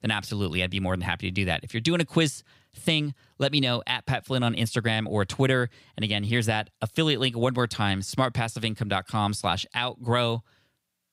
then absolutely i'd be more than happy to do that if you're doing a quiz thing let me know at pat flynn on instagram or twitter and again here's that affiliate link one more time smartpassiveincome.com slash outgrow